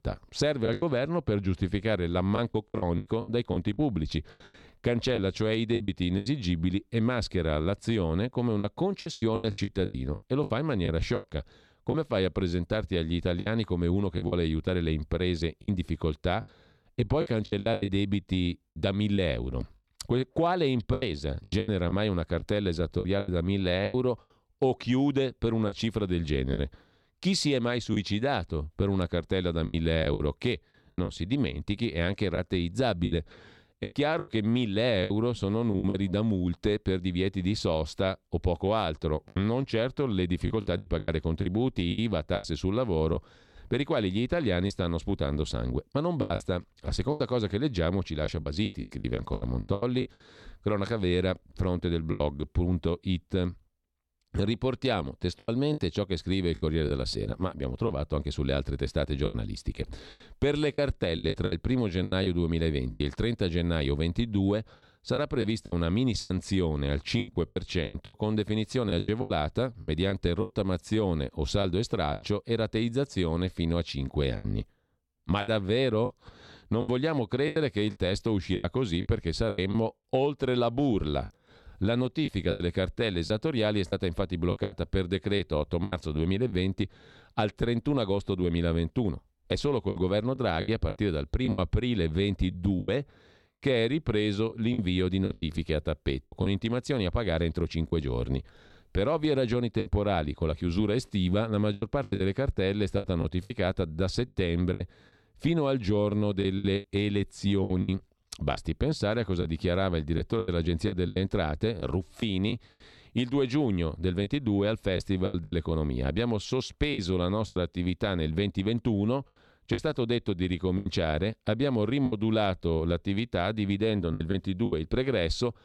Serve al governo per giustificare l'ammanco cronico dei conti pubblici. Cancella cioè i debiti inesigibili e maschera l'azione come una concessione al cittadino e lo fa in maniera sciocca. Come fai a presentarti agli italiani come uno che vuole aiutare le imprese in difficoltà e poi cancellare i debiti da 1000 euro? Quale impresa genera mai una cartella esattoriale da 1000 euro o chiude per una cifra del genere? Chi si è mai suicidato per una cartella da 1000 euro che, non si dimentichi, è anche rateizzabile? È chiaro che 1000 euro sono numeri da multe per divieti di sosta o poco altro, non certo le difficoltà di pagare contributi, IVA, tasse sul lavoro. Per i quali gli italiani stanno sputando sangue. Ma non basta: la seconda cosa che leggiamo ci lascia basiti, scrive ancora Montolli, cronaca fronte del blog.it. Riportiamo testualmente ciò che scrive il Corriere della Sera, ma abbiamo trovato anche sulle altre testate giornalistiche. Per le cartelle tra il 1 gennaio 2020 e il 30 gennaio 22 sarà prevista una mini sanzione al 5% con definizione agevolata mediante rottamazione o saldo e stralcio e rateizzazione fino a 5 anni. Ma davvero? Non vogliamo credere che il testo uscirà così perché saremmo oltre la burla. La notifica delle cartelle esattoriali è stata infatti bloccata per decreto 8 marzo 2020 al 31 agosto 2021. È solo col governo Draghi a partire dal 1 aprile 2022 che è ripreso l'invio di notifiche a tappeto con intimazioni a pagare entro 5 giorni. Per ovvie ragioni temporali, con la chiusura estiva, la maggior parte delle cartelle è stata notificata da settembre fino al giorno delle elezioni. Basti pensare a cosa dichiarava il direttore dell'Agenzia delle Entrate, Ruffini, il 2 giugno del 22 al Festival dell'Economia. Abbiamo sospeso la nostra attività nel 2021, ci è stato detto di ricominciare. Abbiamo rimodulato l'attività dividendo nel 2022 il pregresso,